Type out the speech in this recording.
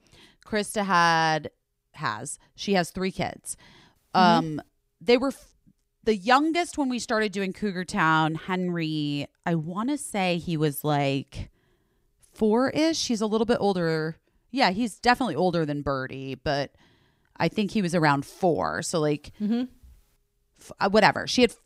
Krista had has she has three kids? Um, mm-hmm. They were f- the youngest when we started doing Cougar Town. Henry, I want to say he was like four ish. She's a little bit older. Yeah, he's definitely older than Birdie, but I think he was around four. So like, mm-hmm. f- whatever. She had f-